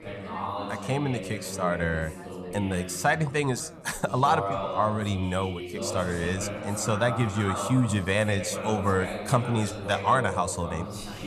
I came into Kickstarter and the exciting thing is a lot of people already know what Kickstarter is. And so that gives you a huge advantage over companies that aren't a household name.